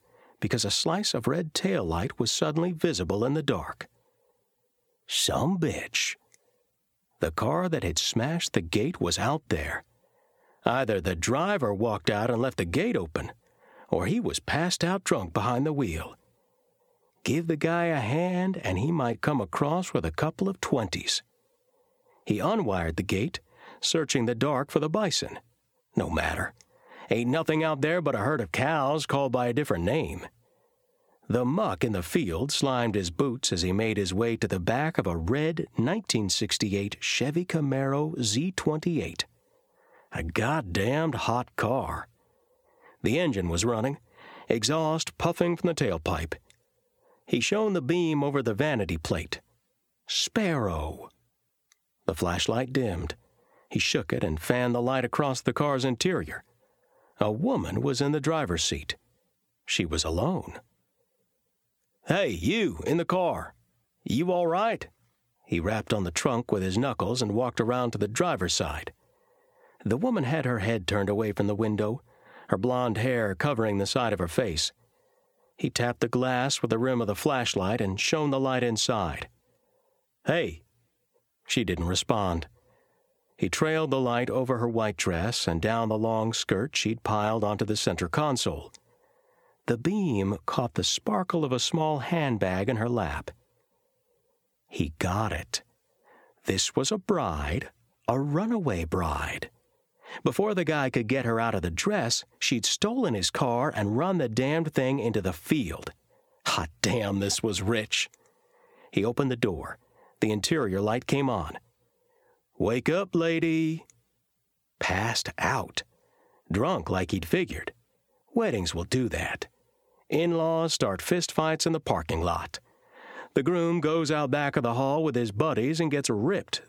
because a slice of red tail light was suddenly visible in the dark some bitch the car that had smashed the gate was out there. Either the driver walked out and left the gate open, or he was passed out drunk behind the wheel. Give the guy a hand and he might come across with a couple of twenties. He unwired the gate, searching the dark for the bison. No matter. Ain't nothing out there but a herd of cows called by a different name. The muck in the field slimed his boots as he made his way to the back of a red 1968 Chevy Camaro Z28. A goddamned hot car. The engine was running, exhaust puffing from the tailpipe. He shone the beam over the vanity plate. Sparrow! The flashlight dimmed. He shook it and fanned the light across the car's interior. A woman was in the driver's seat. She was alone. Hey, you, in the car. You all right? He rapped on the trunk with his knuckles and walked around to the driver's side. The woman had her head turned away from the window, her blonde hair covering the side of her face. He tapped the glass with the rim of the flashlight and shone the light inside. Hey. She didn't respond. He trailed the light over her white dress and down the long skirt she'd piled onto the center console. The beam caught the sparkle of a small handbag in her lap. He got it. This was a bride, a runaway bride. Before the guy could get her out of the dress, she'd stolen his car and run the damned thing into the field. Ah, damn, this was rich. He opened the door. The interior light came on. Wake up, lady. Passed out. Drunk like he'd figured. Weddings will do that. In laws start fist fights in the parking lot. The groom goes out back of the hall with his buddies and gets ripped,